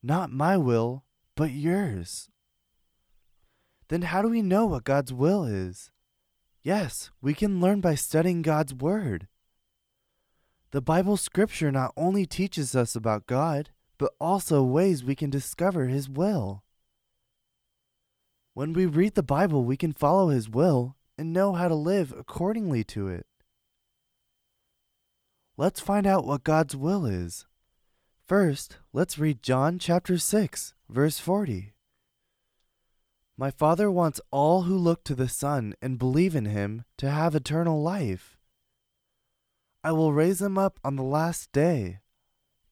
Not my will, but yours. Then how do we know what God's will is? Yes, we can learn by studying God's Word. The Bible Scripture not only teaches us about God, but also ways we can discover His will. When we read the Bible, we can follow His will. And know how to live accordingly to it. Let's find out what God's will is. First, let's read John chapter 6, verse 40. My Father wants all who look to the Son and believe in Him to have eternal life. I will raise them up on the last day.